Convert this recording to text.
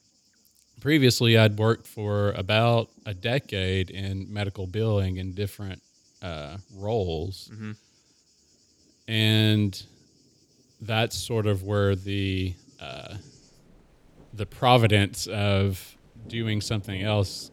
previously, I'd worked for about a decade in medical billing in different uh, roles, mm-hmm. and that's sort of where the uh, the providence of doing something else